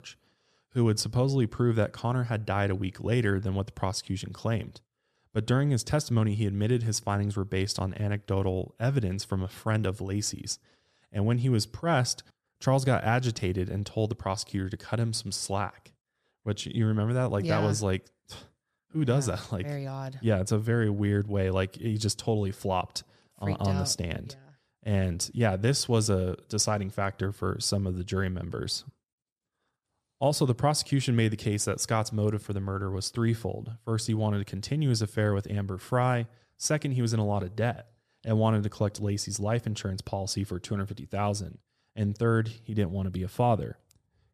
who would supposedly prove that Connor had died a week later than what the prosecution claimed. But during his testimony, he admitted his findings were based on anecdotal evidence from a friend of Lacey's. And when he was pressed, Charles got agitated and told the prosecutor to cut him some slack, which you remember that? Like, yeah. that was like, who does yeah, that? Like, very odd. Yeah, it's a very weird way. Like, he just totally flopped on the stand yeah. and yeah this was a deciding factor for some of the jury members also the prosecution made the case that scott's motive for the murder was threefold first he wanted to continue his affair with amber fry second he was in a lot of debt and wanted to collect lacey's life insurance policy for 250000 and third he didn't want to be a father